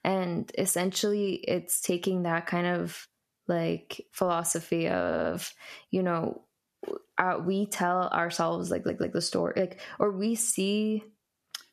and essentially it's taking that kind of like philosophy of you know uh, we tell ourselves like the story like or we see